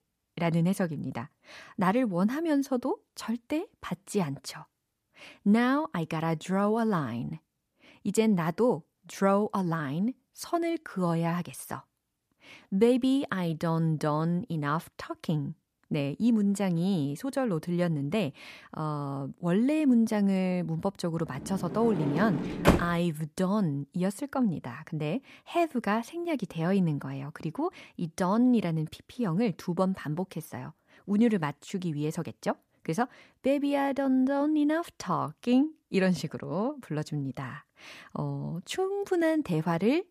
라는 해석입니다. 나를 원하면서도 절대 받지 않죠. Now I gotta draw a line. 이젠 나도 draw a line. 선을 그어야 하겠어. Baby, I don't done enough talking. 네, 이 문장이 소절로 들렸는데 어원래 문장을 문법적으로 맞춰서 떠올리면 I've done 이었을 겁니다. 근데 have가 생략이 되어 있는 거예요. 그리고 이 done이라는 pp형을 두번 반복했어요. 운율을 맞추기 위해서겠죠? 그래서 baby I don't done enough talking 이런 식으로 불러줍니다. 어 충분한 대화를